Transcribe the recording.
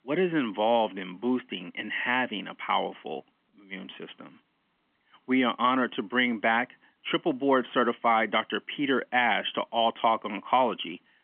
what is involved in boosting and having a powerful immune system? We are honored to bring back triple board certified Dr. Peter Ash to All Talk Oncology